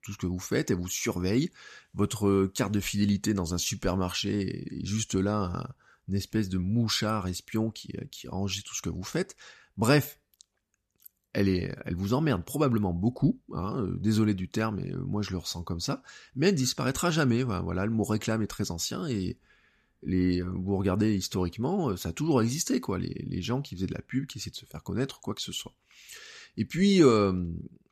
tout ce que vous faites. Elle vous surveille. Votre carte de fidélité dans un supermarché, est juste là, hein, une espèce de mouchard espion qui qui tout ce que vous faites. Bref, elle est, elle vous emmerde probablement beaucoup. Hein, euh, désolé du terme, mais moi je le ressens comme ça. Mais elle disparaîtra jamais. Voilà, voilà le mot réclame est très ancien et. Les, vous regardez historiquement, ça a toujours existé, quoi, les, les gens qui faisaient de la pub, qui essayaient de se faire connaître, quoi que ce soit. Et puis,